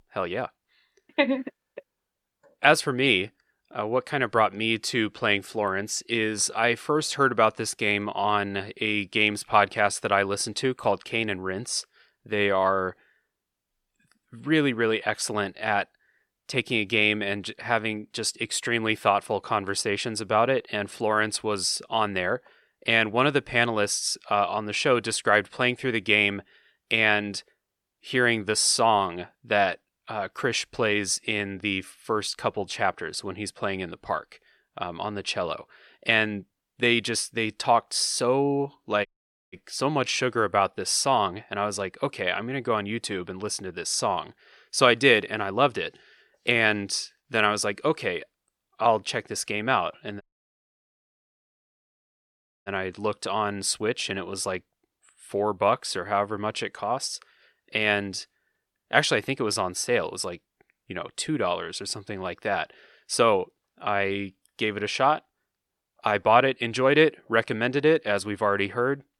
hell yeah. As for me, uh, what kind of brought me to playing Florence is I first heard about this game on a games podcast that I listen to called Kane and Rince. They are really really excellent at taking a game and having just extremely thoughtful conversations about it and Florence was on there and one of the panelists uh, on the show described playing through the game and hearing the song that Chris uh, plays in the first couple chapters when he's playing in the park um, on the cello and they just they talked so like so much sugar about this song and I was like okay I'm gonna go on YouTube and listen to this song so I did and I loved it and then I was like okay I'll check this game out and then I looked on switch and it was like four bucks or however much it costs and actually I think it was on sale it was like you know $2 or something like that. So, I gave it a shot. I bought it, enjoyed it, recommended it as we've already heard.